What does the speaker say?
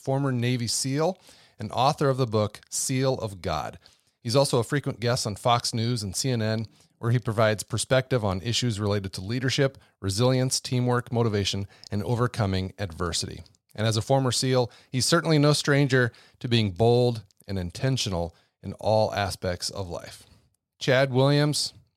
former Navy SEAL and author of the book Seal of God. He's also a frequent guest on Fox News and CNN where he provides perspective on issues related to leadership, resilience, teamwork, motivation, and overcoming adversity. And as a former SEAL, he's certainly no stranger to being bold and intentional in all aspects of life. Chad Williams,